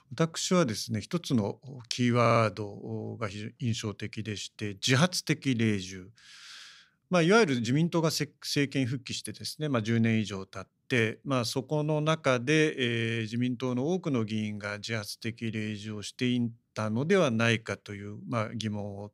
うん、私はですね、一つのキーワードが非常に印象的でして、自発的霊獣。まあ、いわゆる自民党が政権復帰してですね、まあ、十年以上経って。でまあ、そこの中で、えー、自民党の多くの議員が自発的霊獣をしていたのではないかという、まあ、疑問を